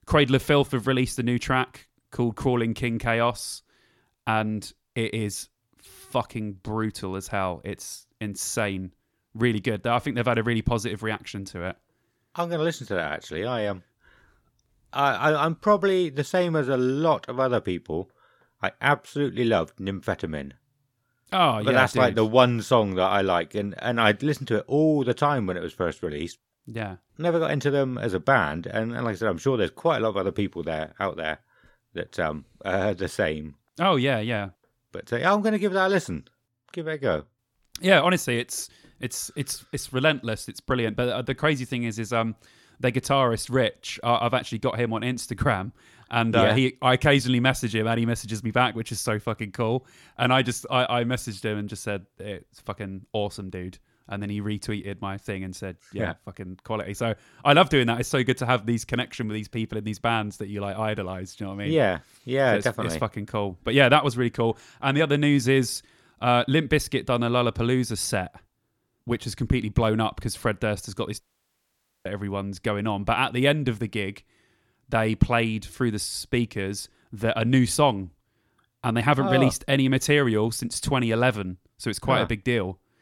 cradle of filth have released a new track called crawling king chaos and it is fucking brutal as hell it's insane really good i think they've had a really positive reaction to it i'm gonna listen to that actually i am um, I, I i'm probably the same as a lot of other people I absolutely loved Nymphetamine. Oh, but yeah! But that's dude. like the one song that I like, and, and I'd listen to it all the time when it was first released. Yeah, never got into them as a band, and, and like I said, I'm sure there's quite a lot of other people there, out there that um are the same. Oh yeah, yeah. But uh, I'm going to give that a listen, give it a go. Yeah, honestly, it's it's it's it's relentless. It's brilliant. But the crazy thing is, is um, their guitarist Rich, I've actually got him on Instagram. And uh, yeah. he, I occasionally message him, and he messages me back, which is so fucking cool. And I just, I, I messaged him and just said it's fucking awesome, dude. And then he retweeted my thing and said, yeah, yeah, fucking quality. So I love doing that. It's so good to have these connection with these people in these bands that you like idolize. Do you know what I mean? Yeah, yeah, so it's, definitely. It's fucking cool. But yeah, that was really cool. And the other news is, uh, Limp Biscuit done a Lollapalooza set, which has completely blown up because Fred Durst has got this that everyone's going on. But at the end of the gig. They played through the speakers that a new song and they haven't oh. released any material since 2011. So it's quite yeah. a big deal.